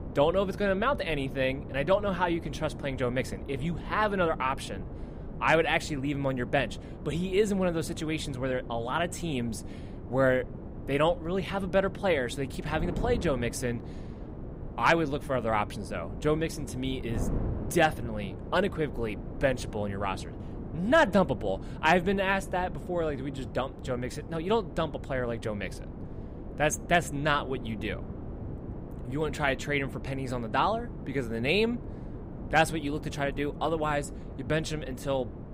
Don't know if it's going to amount to anything, and I don't know how you can trust playing Joe Mixon. If you have another option, I would actually leave him on your bench. But he is in one of those situations where there are a lot of teams where they don't really have a better player, so they keep having to play Joe Mixon. I would look for other options, though. Joe Mixon to me is definitely, unequivocally benchable in your roster. Not dumpable. I've been asked that before like, do we just dump Joe Mixon? No, you don't dump a player like Joe Mixon. That's, that's not what you do. You want to try to trade him for pennies on the dollar because of the name? That's what you look to try to do. Otherwise, you bench him until